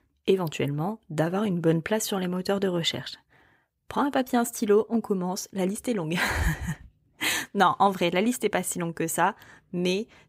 éventuellement, d'avoir une bonne place sur les moteurs de recherche. Prends un papier, un stylo, on commence, la liste est longue. non, en vrai, la liste est pas si longue que ça, mais